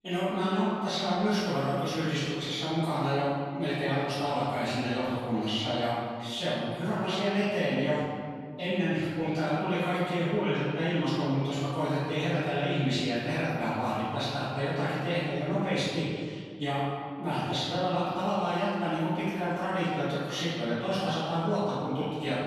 en mä en ollut tässä myrskyvaroitusyhdistyksessä mukana jo melkein alusta alkaen siinä johtokunnassa ja se on hyvän asian eteen jo. Ennen kun tämä tuli kaikkien huulille, että ilmastonmuutos, me koitettiin herätellä ihmisiä, että herätkää pahvit, tässä jotakin tehdä ja jo nopeasti. Ja Mä tässä tavalla, tavallaan jatkaa niin pitkää traditioita, kun sitten on jo toista sataa vuotta, kun tutkijat